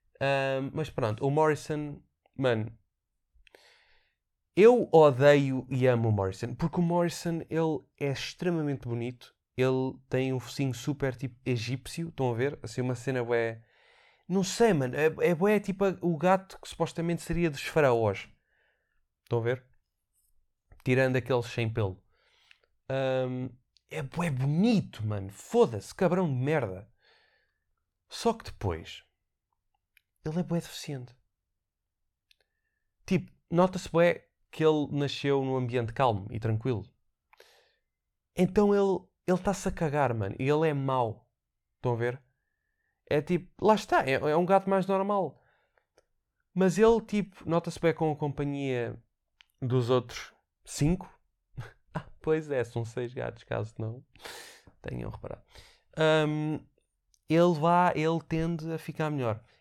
mas pronto. O Morrison, mano, eu odeio e amo o Morrison porque o Morrison ele é extremamente bonito. Ele tem um focinho super tipo egípcio. Estão a ver assim, uma cena, é ué não sei mano, é, é bué tipo o gato que supostamente seria dos faraós estão a ver? tirando aquele sem pelo hum, é bué bonito mano foda-se, cabrão de merda só que depois ele é bué deficiente tipo, nota-se bué que ele nasceu num ambiente calmo e tranquilo então ele ele está-se a cagar mano e ele é mau, estão a ver? É tipo... Lá está. É um gato mais normal. Mas ele, tipo... Nota-se bem com a companhia dos outros cinco. pois é. São seis gatos. Caso não tenham reparado. Um, ele vá, Ele tende a ficar melhor.